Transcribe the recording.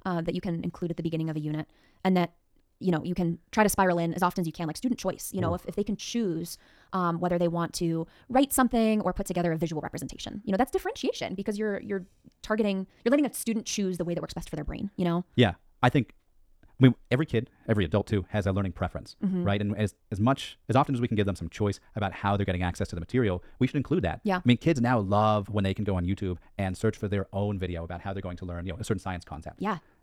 Uh, that you can include at the beginning of a unit, and that you know you can try to spiral in as often as you can, like student choice, you know, yeah. if if they can choose um, whether they want to write something or put together a visual representation, you know, that's differentiation because you're you're targeting, you're letting a student choose the way that works best for their brain, you know? yeah, I think I mean, every kid, every adult too has a learning preference mm-hmm. right and as, as much as often as we can give them some choice about how they're getting access to the material we should include that yeah i mean kids now love when they can go on youtube and search for their own video about how they're going to learn you know a certain science concept yeah